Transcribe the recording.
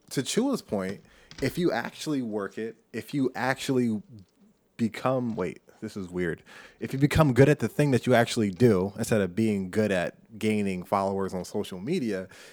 To Chua's point, if you actually work it, if you actually become, wait, this is weird. If you become good at the thing that you actually do, instead of being good at gaining followers on social media,